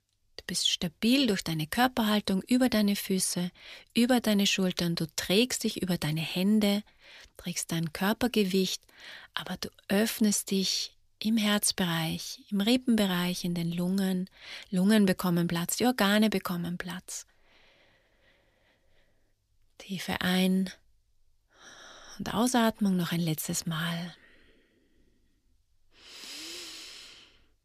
Du bist stabil durch deine Körperhaltung über deine Füße, über deine Schultern. Du trägst dich über deine Hände, trägst dein Körpergewicht, aber du öffnest dich im Herzbereich, im Rippenbereich, in den Lungen. Lungen bekommen Platz, die Organe bekommen Platz. Tiefe ein und Ausatmung noch ein letztes Mal.